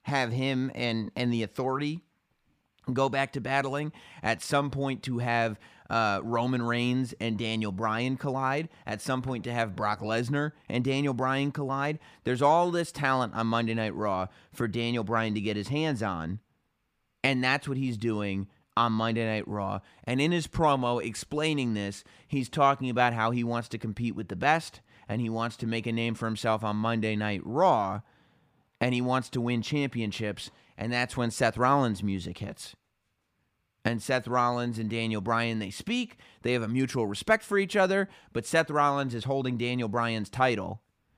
have him and and the authority go back to battling at some point to have uh, Roman Reigns and Daniel Bryan collide at some point to have Brock Lesnar and Daniel Bryan collide. There's all this talent on Monday Night Raw for Daniel Bryan to get his hands on, and that's what he's doing on Monday Night Raw. And in his promo explaining this, he's talking about how he wants to compete with the best and he wants to make a name for himself on Monday Night Raw. And he wants to win championships. And that's when Seth Rollins' music hits. And Seth Rollins and Daniel Bryan, they speak. They have a mutual respect for each other. But Seth Rollins is holding Daniel Bryan's title.